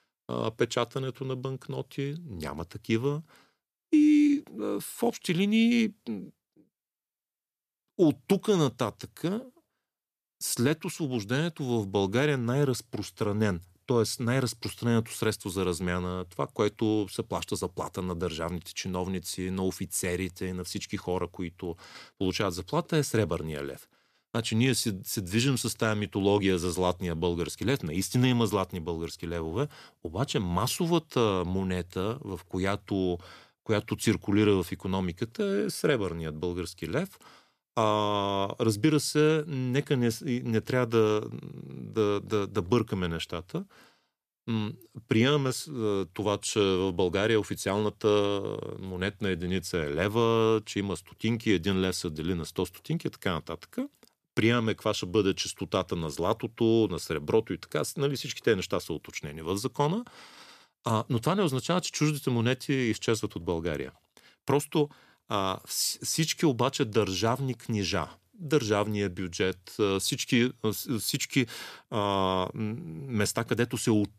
а, печатането на банкноти, няма такива. И а, в общи линии от тук нататък след освобождението в България най-разпространен, т.е. най-разпространеното средство за размяна, това, което се плаща за плата на държавните чиновници, на офицерите, и на всички хора, които получават заплата, е сребърния лев. Значи ние се, се движим с тази митология за златния български лев. Наистина има златни български левове, обаче масовата монета, в която, която циркулира в економиката, е сребърният български лев. А, разбира се, нека не, не трябва да, да, да, да, бъркаме нещата. Приемаме това, че в България официалната монетна единица е лева, че има стотинки, един лев се дели на 100 сто стотинки и така нататък. Приемаме каква ще бъде чистотата на златото, на среброто и така. Нали, всички тези неща са уточнени в закона. А, но това не означава, че чуждите монети изчезват от България. Просто а, всички, обаче, държавни книжа, държавния бюджет, всички, всички а, места, където се